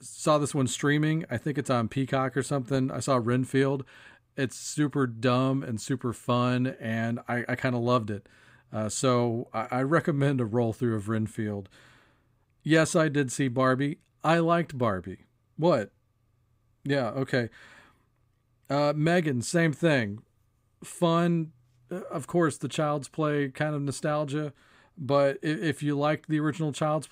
Uh, saw this one streaming. I think it's on Peacock or something. I saw Renfield. It's super dumb and super fun, and I, I kind of loved it. Uh, so I, I recommend a roll through of Renfield. Yes, I did see Barbie. I liked Barbie. What? Yeah, okay. Uh, Megan, same thing. Fun. Of course, the child's play kind of nostalgia, but if, if you like the original child's